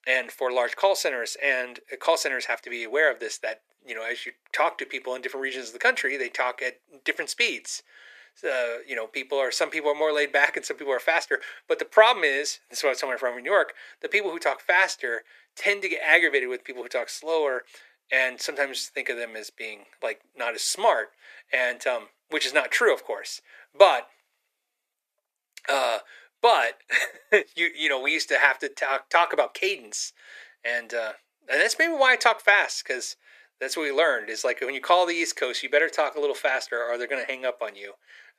and for large call centers and call centers have to be aware of this that you know as you talk to people in different regions of the country they talk at different speeds. So you know people are some people are more laid back and some people are faster. But the problem is and this is what somewhere from New York, the people who talk faster tend to get aggravated with people who talk slower and sometimes think of them as being like not as smart and um, which is not true of course but uh, but you you know we used to have to talk talk about cadence and uh, and that's maybe why I talk fast cuz that's what we learned is like when you call the east coast you better talk a little faster or they're going to hang up on you